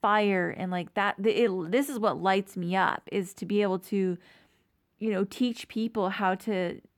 fire and like that the, it, this is what lights me up is to be able to, you know, teach people how to